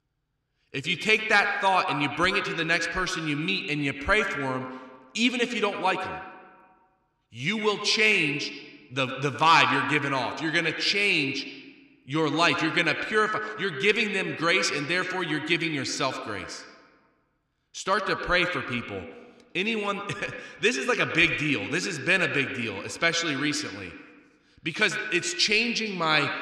If you take that thought and you bring it to the next person you meet and you pray for them, even if you don't like them, you will change the the vibe you're giving off. You're going to change your life you're going to purify you're giving them grace and therefore you're giving yourself grace start to pray for people anyone this is like a big deal this has been a big deal especially recently because it's changing my